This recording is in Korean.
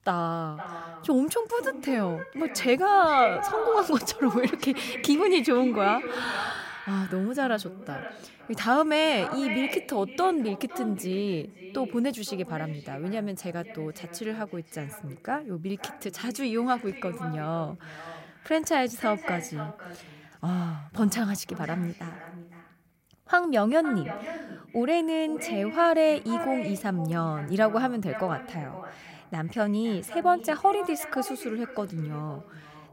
좀 엄청 뿌듯해요 뭐 제가 성공한 것처럼 이렇게 기분이 좋은 거야 아 너무 잘하셨다 다음에 이 밀키트 어떤 밀키트인지 또 보내주시기 바랍니다 왜냐하면 제가 또 자취를 하고 있지 않습니까 요 밀키트 자주 이용하고 있거든요 프랜차이즈 사업까지 아 어, 번창하시기 바랍니다 황 명현님 올해는 재활의 2023년이라고 하면 될것 같아요 남편이 세 번째 허리디스크 수술을 했거든요